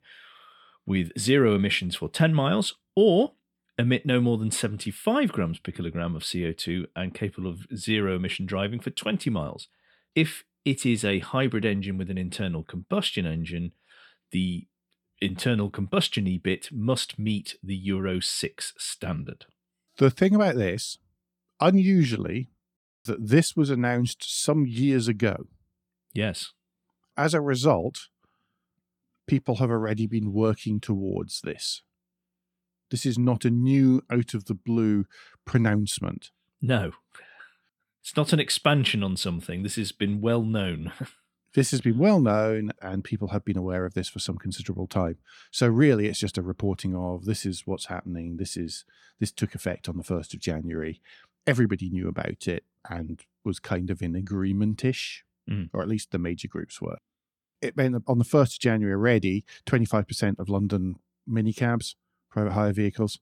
with zero emissions for 10 miles or emit no more than 75 grams per kilogram of CO2 and capable of zero emission driving for 20 miles if it is a hybrid engine with an internal combustion engine the internal combustion ebit must meet the euro 6 standard. the thing about this, unusually, that this was announced some years ago. yes. as a result, people have already been working towards this. this is not a new, out of the blue, pronouncement. no. it's not an expansion on something. this has been well known. This has been well known and people have been aware of this for some considerable time. So really it's just a reporting of this is what's happening, this is this took effect on the first of January. Everybody knew about it and was kind of in agreement-ish, mm. or at least the major groups were. It On the 1st of January already, 25% of London minicabs, private hire vehicles,